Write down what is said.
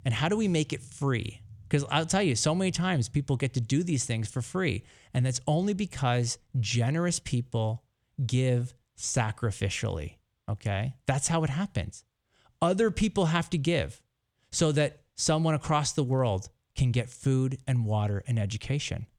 and how do we make it free because I'll tell you, so many times people get to do these things for free. And that's only because generous people give sacrificially. Okay. That's how it happens. Other people have to give so that someone across the world can get food and water and education.